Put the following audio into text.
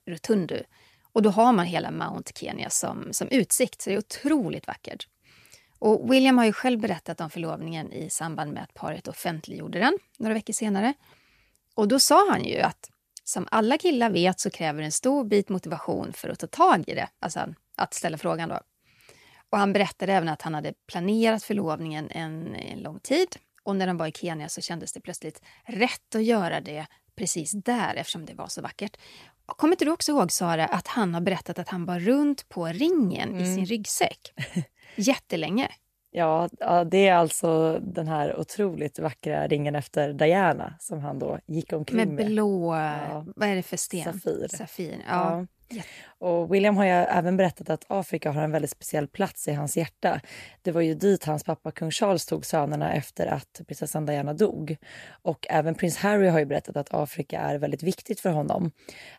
Rutundu. Och då har man hela Mount Kenya som, som utsikt, så det är otroligt vackert. Och William har ju själv berättat om förlovningen i samband med att paret offentliggjorde den några veckor senare. Och då sa han ju att som alla killar vet så kräver en stor bit motivation för att ta tag i det, alltså att ställa frågan då. Och han berättade även att han hade planerat förlovningen en, en lång tid och när han var i Kenya så kändes det plötsligt rätt att göra det precis där eftersom det var så vackert. Och kommer inte du också ihåg Sara att han har berättat att han var runt på ringen mm. i sin ryggsäck jättelänge? Ja det är alltså den här otroligt vackra ringen efter Diana som han då gick omkring med. Med blå, ja. vad är det för sten? Safir. Safir, ja. ja. Yes. och William har ju även berättat att Afrika har en väldigt speciell plats i hans hjärta. Det var ju dit hans pappa kung Charles tog sönerna efter att prinsessan Diana dog. och Även prins Harry har ju berättat att Afrika är väldigt viktigt för honom.